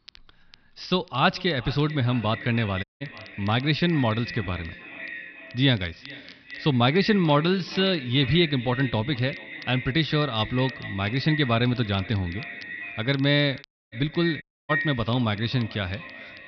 सो आज के एपिसोड में हम बात करने वाले हैं माइग्रेशन मॉडल्स के बारे में जी हाँ गाइज़ सो माइग्रेशन मॉडल्स ये भी एक इम्पॉर्टेंट टॉपिक है आई एम प्रटी श्योर आप लोग माइग्रेशन के बारे में तो जानते होंगे अगर मैं बिल्कुल शॉर्ट में बताऊँ माइग्रेशन क्या है